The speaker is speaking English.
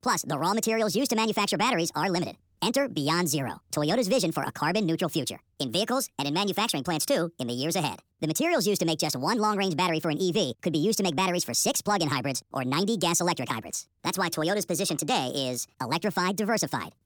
Plus, the raw materials used to manufacture batteries are limited. Enter Beyond Zero Toyota's vision for a carbon neutral future. In vehicles and in manufacturing plants, too, in the years ahead. The materials used to make just one long range battery for an EV could be used to make batteries for six plug in hybrids or 90 gas electric hybrids. That's why Toyota's position today is electrified, diversified,